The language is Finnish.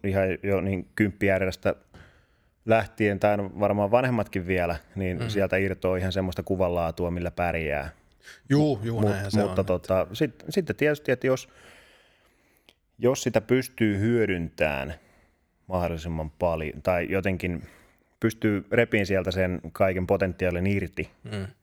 ihan jo niin kymppijärjestä lähtien, tai varmaan vanhemmatkin vielä, niin mm. sieltä irtoo ihan semmoista kuvanlaatua, millä pärjää. juu näinhän se mutta on. Mutta tota, että... sitten sit tietysti, että jos, jos sitä pystyy hyödyntämään mahdollisimman paljon, tai jotenkin pystyy repiin sieltä sen kaiken potentiaalin irti, mm.